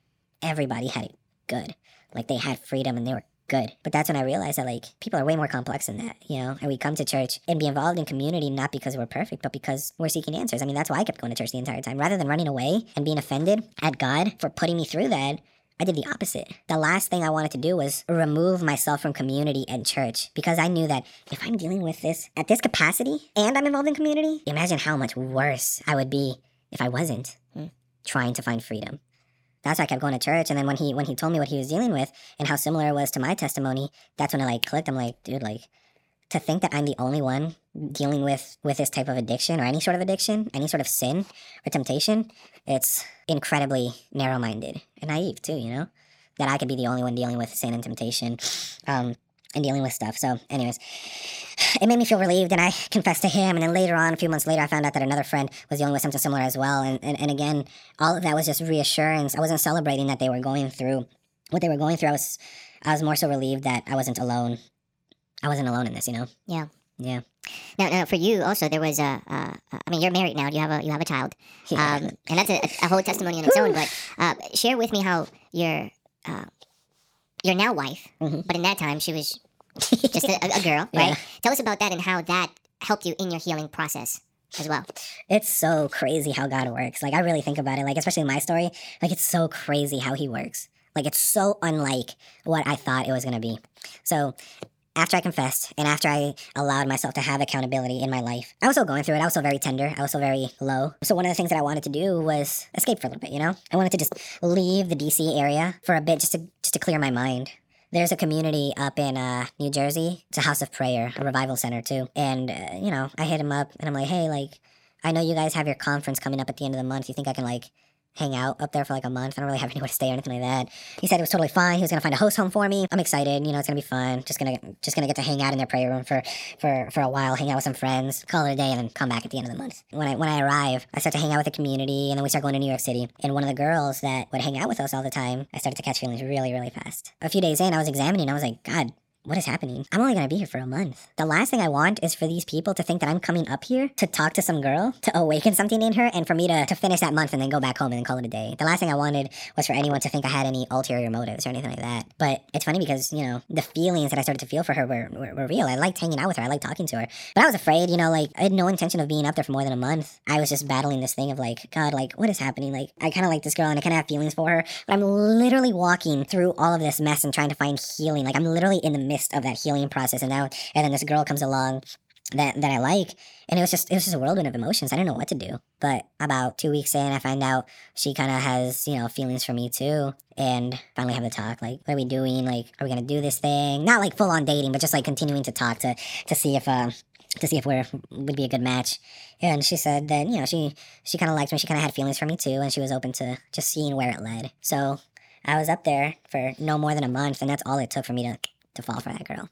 everybody had it good like they had freedom and they were good but that's when I realized that, like, people are way more complex than that, you know? And we come to church and be involved in community, not because we're perfect, but because we're seeking answers. I mean, that's why I kept going to church the entire time. Rather than running away and being offended at God for putting me through that, I did the opposite. The last thing I wanted to do was remove myself from community and church because I knew that if i'm dealing with this at this capacity and i'm involved in community imagine how much worse i would be if i wasn't mm. trying to find freedom that's why i kept going to church and then when he when he told me what he was dealing with and how similar it was to my testimony that's when it like clicked i'm like dude like to think that i'm the only one dealing with with this type of addiction or any sort of addiction, any sort of sin or temptation, it's incredibly narrow-minded and naive too, you know, that I could be the only one dealing with sin and temptation um and dealing with stuff. So anyways, it made me feel relieved and i confessed to him and then later on a few months later i found out that another friend was dealing with something similar as well and, and and again all of that was just reassurance i wasn't celebrating that they were going through what they were going through i was i was more so relieved that i wasn't alone i wasn't alone in this you know yeah yeah now now for you also there was uh uh i mean you're married now you have a you have a child yeah. Um, and that's a, a whole testimony on its Ooh. own, but, uh, share with me how your, uh, your now wife, mm-hmm. but in that time she was just a, a, a girl, yeah. right? Tell us about that and how that helped you in your healing process as well. It's so crazy how God works. Like I really think about it, like, especially in my story, like it's so crazy how he works. Like it's so unlike what I thought it was gonna be. So after I confessed and after I allowed myself to have accountability in my life, I was still going through it. I was still very tender. I was still very low. So one of the things that I wanted to do was escape for a little bit. You know, I wanted to just leave the D.C. area for a bit, just to just to clear my mind. There's a community up in uh, New Jersey. It's a house of prayer, a revival center too. And uh, you know, I hit him up, and I'm like, "Hey, like, I know you guys have your conference coming up at the end of the month. You think I can like hang out up there for like a month? I don't really have anywhere to stay or anything like that." He said it was totally fine. He was gonna find a host home for me. I'm excited. You know, it's gonna be fun. Just gonna just gonna get to hang out in their prayer room for for for a while. Hang out with some friends. Call it a day, and then come back at the end of the month. When I when I arrive, I start to hang out with the community and then we start going to New York City. And one of the girls that would hang out with us all the time, I started to catch feelings really, really fast. A few days in, I was examining, and I was like, God what is happening i'm only going to be here for a month the last thing i want is for these people to think that i'm coming up here to talk to some girl to awaken something in her and for me to to finish that month and then go back home and then call it a day the last thing i wanted was for anyone to think i had any ulterior motives or anything like that but it's funny because you know the feelings that I started to feel for her were, were were real. I liked hanging out with her, I liked talking to her. But I was afraid, you know, like I had no intention of being up there for more than a month. I was just battling this thing of like, God, like what is happening? Like, I kind of like this girl and I kind of have feelings for her, but I'm literally walking through all of this mess and trying to find healing. Like, I'm literally in the midst of that healing process, and now and then this girl comes along that that I like and it was just it was just a whirlwind of emotions i didn't know what to do but about 2 weeks in i find out she kind of has you know feelings for me too and finally have the talk like what are we doing like are we going to do this thing not like full on dating but just like continuing to talk to to see if um to see if we're would be a good match and she said that you know she she kind of liked me she kind of had feelings for me too and she was open to just seeing where it led so i was up there for no more than a month and that's all it took for me to to fall for that girl